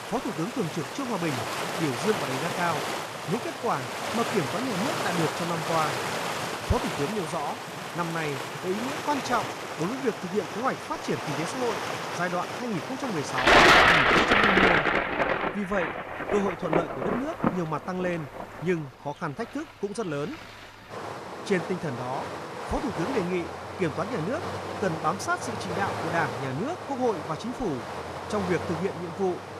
Phó Thủ tướng Thường trực Trương Hòa Bình biểu dương và đánh giá cao những kết quả mà kiểm toán nhà nước đã được trong năm qua. Phó Thủ tướng nêu rõ, năm nay có ý nghĩa quan trọng đối với việc thực hiện kế hoạch phát triển kinh tế xã hội giai đoạn 2016-2020. Vì vậy, cơ hội thuận lợi của đất nước nhiều mặt tăng lên, nhưng khó khăn thách thức cũng rất lớn. Trên tinh thần đó, Phó Thủ tướng đề nghị, kiểm toán nhà nước cần bám sát sự chỉ đạo của Đảng, nhà nước, quốc hội và chính phủ trong việc thực hiện nhiệm vụ